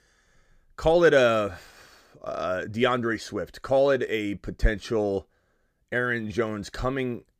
call it a uh, deandre swift call it a potential Aaron Jones coming